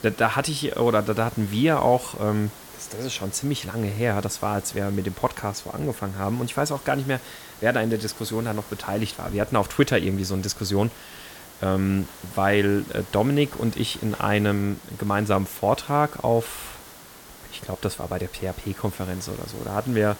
Da, da hatte ich oder da, da hatten wir auch, das, das ist schon ziemlich lange her, das war, als wir mit dem Podcast vor angefangen haben. Und ich weiß auch gar nicht mehr, wer da in der Diskussion dann noch beteiligt war. Wir hatten auf Twitter irgendwie so eine Diskussion, weil Dominik und ich in einem gemeinsamen Vortrag auf Ich glaube, das war bei der PHP-Konferenz oder so. Da hatten wir,